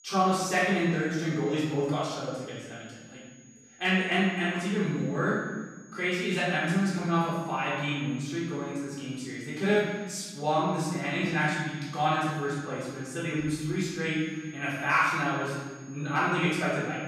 Toronto's second and third string goalies both got shutouts against Edmonton. Like, and and and what's even more. Crazy is that Edmonton was coming off a five-game win streak going into this game series. They could have swung the standings and actually be gone into first place, but instead they lose three straight in a fashion that was I don't think expected by